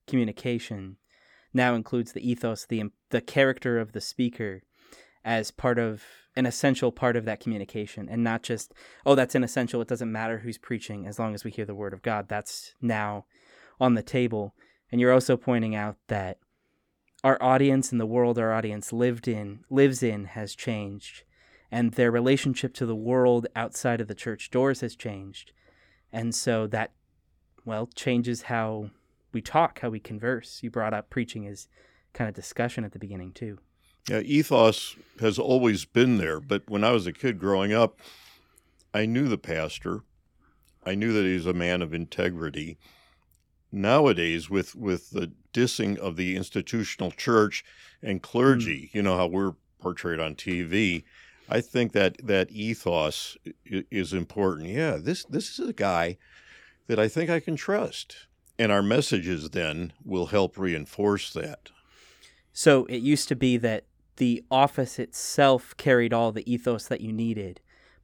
communication now includes the ethos the the character of the speaker as part of an essential part of that communication, and not just, oh, that's inessential, it doesn't matter who's preaching, as long as we hear the Word of God. That's now on the table. And you're also pointing out that our audience and the world our audience lived in, lives in has changed, and their relationship to the world outside of the church doors has changed. And so that, well, changes how we talk, how we converse. You brought up preaching as kind of discussion at the beginning, too. Yeah, ethos has always been there. But when I was a kid growing up, I knew the pastor. I knew that he was a man of integrity. Nowadays, with, with the dissing of the institutional church and clergy, you know how we're portrayed on TV, I think that, that ethos is important. Yeah, this this is a guy that I think I can trust. And our messages then will help reinforce that. So it used to be that. The office itself carried all the ethos that you needed,